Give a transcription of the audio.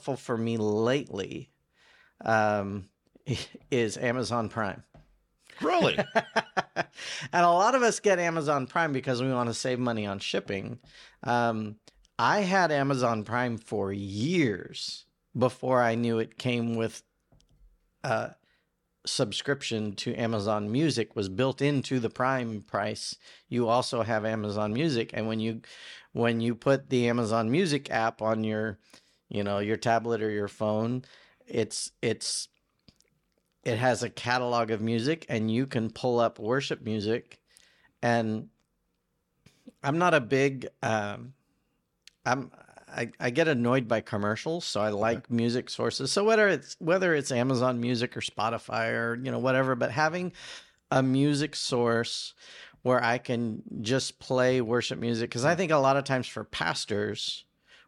for me lately um, is Amazon Prime. Really, and a lot of us get Amazon Prime because we want to save money on shipping. Um, I had Amazon Prime for years before I knew it came with a subscription to Amazon Music was built into the Prime price. You also have Amazon Music, and when you when you put the Amazon Music app on your you know your tablet or your phone, it's it's it has a catalog of music and you can pull up worship music and i'm not a big um, i'm I, I get annoyed by commercials so i like okay. music sources so whether it's whether it's amazon music or spotify or you know whatever but having a music source where i can just play worship music because i think a lot of times for pastors